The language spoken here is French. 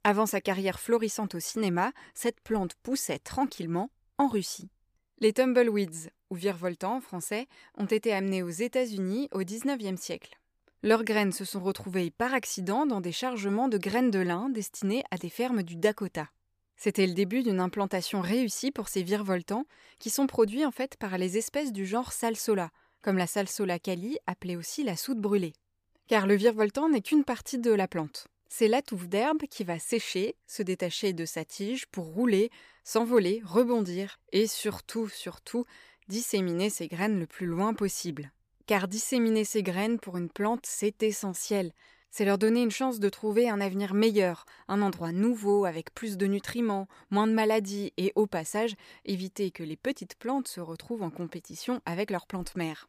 Avant sa carrière florissante au cinéma, cette plante poussait tranquillement. En Russie. Les tumbleweeds, ou virevoltants en français, ont été amenés aux États-Unis au 19e siècle. Leurs graines se sont retrouvées par accident dans des chargements de graines de lin destinées à des fermes du Dakota. C'était le début d'une implantation réussie pour ces virevoltants, qui sont produits en fait par les espèces du genre Salsola, comme la Salsola Cali, appelée aussi la soude brûlée. Car le virevoltant n'est qu'une partie de la plante. C'est la touffe d'herbe qui va sécher, se détacher de sa tige pour rouler, s'envoler, rebondir et surtout, surtout disséminer ses graines le plus loin possible, car disséminer ses graines pour une plante, c'est essentiel. C'est leur donner une chance de trouver un avenir meilleur, un endroit nouveau avec plus de nutriments, moins de maladies et au passage, éviter que les petites plantes se retrouvent en compétition avec leur plante mère.